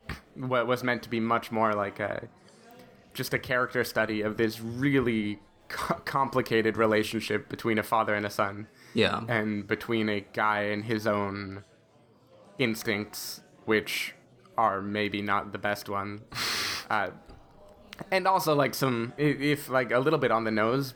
what was meant to be much more like a just a character study of this really co- complicated relationship between a father and a son yeah and between a guy and his own instincts, which are maybe not the best one. uh, and also like some if like a little bit on the nose,